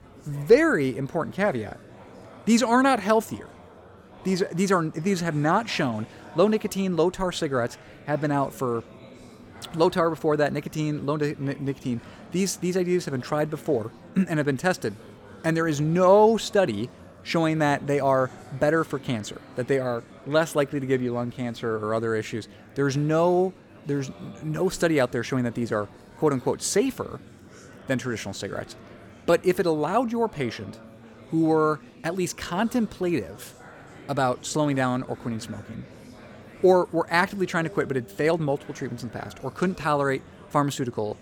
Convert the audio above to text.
very important caveat: these are not healthier. These these are these have not shown low nicotine, low tar cigarettes have been out for low tar before that nicotine low nicotine these these ideas have been tried before and have been tested and there is no study showing that they are better for cancer that they are less likely to give you lung cancer or other issues there's no there's no study out there showing that these are quote unquote safer than traditional cigarettes but if it allowed your patient who were at least contemplative about slowing down or quitting smoking or were actively trying to quit but had failed multiple treatments in the past, or couldn't tolerate pharmaceutical